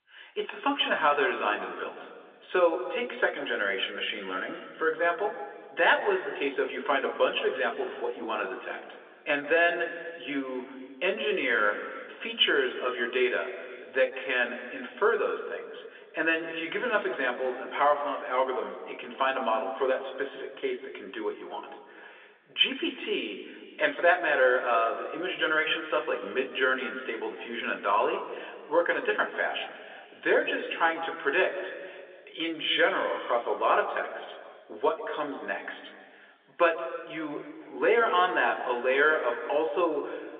It's the function of how they're designed and built. So, take second generation machine learning, for example. That was the case of you find a bunch of examples of what you want to detect, and then you engineer features of your data that can infer those things. And then, if you give it enough examples and powerful enough algorithms, it can find a model for that specific case that can do what you want. GPT. And for that matter, uh, the image generation stuff like MidJourney and Stable Diffusion and Dolly work in a different fashion. They're just trying to predict, in general, across a lot of text, what comes next. But you layer on that a layer of also